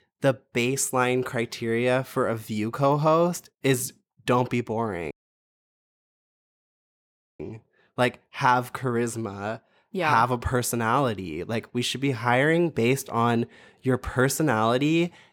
The baseline criteria for a view co host is don't be boring. Like, have charisma, yeah. have a personality. Like, we should be hiring based on your personality